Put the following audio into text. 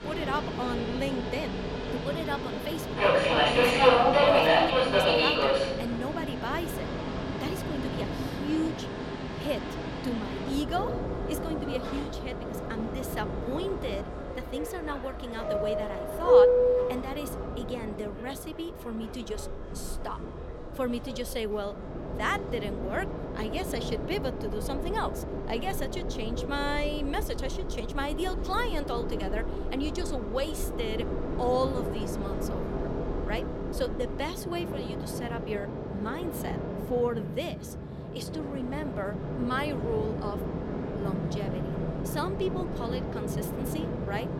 put it up on LinkedIn. To put it up on Facebook, to put it up on Instagram, and I finally put myself out there and nobody buys it. That is going to be a huge hit to my ego. It's going to be a huge hit because I'm disappointed that things are not working out the way that I thought. And that is, again, the recipe for me to just stop, for me to just say, well, that didn't work. I guess I should pivot to do something else. I guess I should change my message. I should change my ideal client altogether. And you just wasted. All of these months of work, right? So, the best way for you to set up your mindset for this is to remember my rule of longevity. Some people call it consistency, right?